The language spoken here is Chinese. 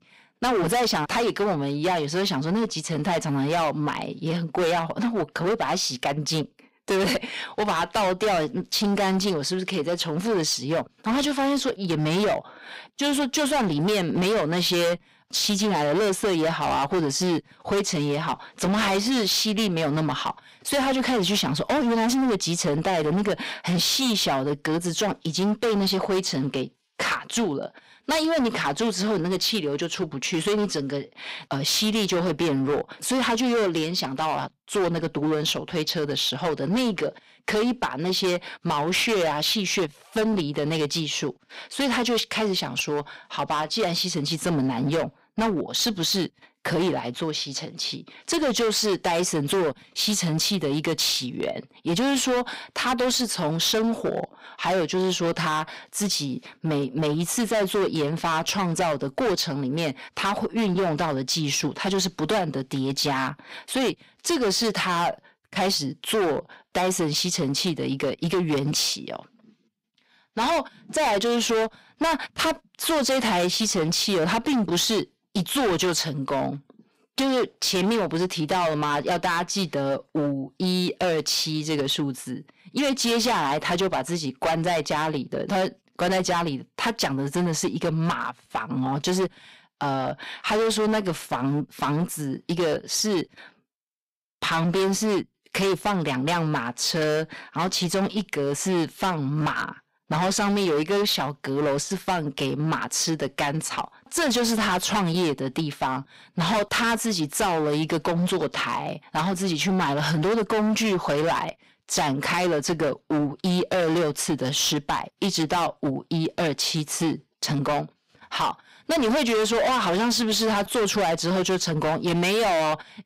。那我在想，他也跟我们一样，有时候想说，那个集成袋常常要买也很贵，要那我可不可以把它洗干净？对不对？我把它倒掉，清干净，我是不是可以再重复的使用？然后他就发现说，也没有，就是说，就算里面没有那些吸进来的垃圾也好啊，或者是灰尘也好，怎么还是吸力没有那么好？所以他就开始去想说，哦，原来是那个集成袋的那个很细小的格子状已经被那些灰尘给卡住了。那因为你卡住之后，你那个气流就出不去，所以你整个呃吸力就会变弱，所以他就又联想到啊，做那个独轮手推车的时候的那个可以把那些毛屑啊细屑分离的那个技术，所以他就开始想说，好吧，既然吸尘器这么难用。那我是不是可以来做吸尘器？这个就是戴森做吸尘器的一个起源，也就是说，他都是从生活，还有就是说，他自己每每一次在做研发创造的过程里面，他会运用到的技术，它就是不断的叠加，所以这个是他开始做戴森吸尘器的一个一个缘起哦。然后再来就是说，那他做这台吸尘器哦，他并不是。一做就成功，就是前面我不是提到了吗？要大家记得五一二七这个数字，因为接下来他就把自己关在家里的，他关在家里，他讲的真的是一个马房哦，就是呃，他就说那个房房子一个是旁边是可以放两辆马车，然后其中一格是放马。然后上面有一个小阁楼，是放给马吃的干草，这就是他创业的地方。然后他自己造了一个工作台，然后自己去买了很多的工具回来，展开了这个五一二六次的失败，一直到五一二七次成功。好，那你会觉得说，哇，好像是不是他做出来之后就成功？也没有哦，